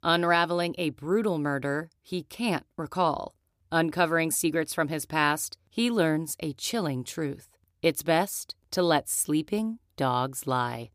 unraveling a brutal murder he can't recall uncovering secrets from his past he learns a chilling truth it's best to let sleeping dogs lie